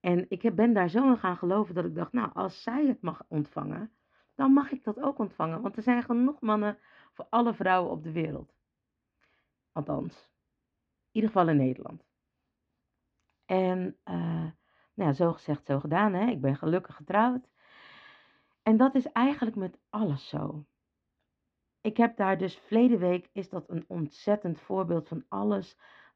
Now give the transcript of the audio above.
En ik ben daar zo aan gaan geloven dat ik dacht, nou, als zij het mag ontvangen, dan mag ik dat ook ontvangen, want er zijn genoeg mannen voor alle vrouwen op de wereld. Althans, in ieder geval in Nederland. En uh, nou ja, zo gezegd, zo gedaan. Hè? Ik ben gelukkig getrouwd. En dat is eigenlijk met alles zo. Ik heb daar dus, week is dat een ontzettend voorbeeld van alles